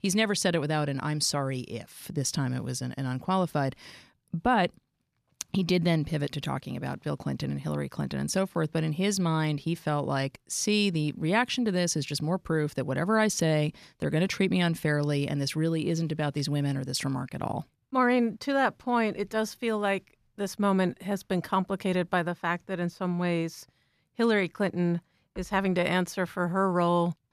He's never said it without an I'm sorry if. This time it was an, an unqualified. But he did then pivot to talking about Bill Clinton and Hillary Clinton and so forth. But in his mind, he felt like, see, the reaction to this is just more proof that whatever I say, they're going to treat me unfairly. And this really isn't about these women or this remark at all. Maureen, to that point, it does feel like this moment has been complicated by the fact that in some ways Hillary Clinton is having to answer for her role